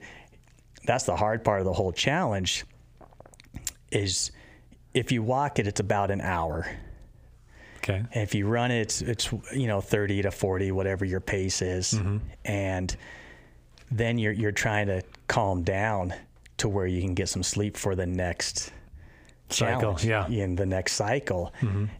that's the hard part of the whole challenge. Is if you walk it, it's about an hour. Okay. And if you run it, it's, it's you know thirty to forty, whatever your pace is, mm-hmm. and then you're you're trying to calm down to where you can get some sleep for the next cycle Challenge yeah in the next cycle